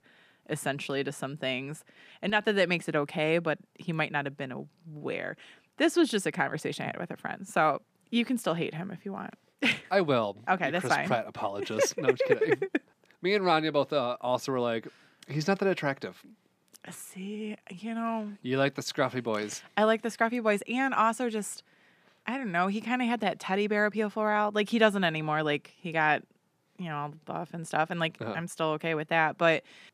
essentially, to some things. And not that that makes it okay, but he might not have been aware. This was just a conversation I had with a friend, so you can still hate him if you want. I will. Okay, a that's fine. Chris No, I'm just kidding. Me and Rania both uh, also were like he's not that attractive see you know you like the scruffy boys i like the scruffy boys and also just i don't know he kind of had that teddy bear appeal for a while like he doesn't anymore like he got you know buff and stuff and like oh. i'm still okay with that but